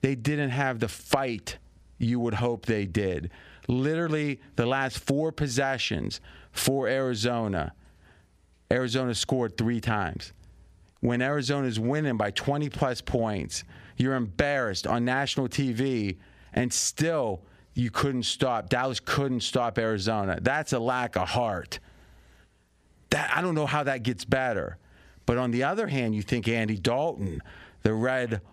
They didn't have the fight you would hope they did. Literally, the last four possessions for Arizona, Arizona scored three times. When Arizona's winning by 20 plus points, you're embarrassed on national TV and still. You couldn't stop, Dallas couldn't stop Arizona. That's a lack of heart. That, I don't know how that gets better. But on the other hand, you think Andy Dalton, the red